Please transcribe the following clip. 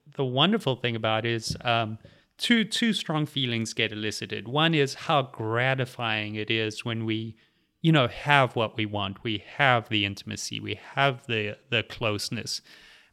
the wonderful thing about it is, um, Two, two strong feelings get elicited. One is how gratifying it is when we you know have what we want we have the intimacy we have the the closeness.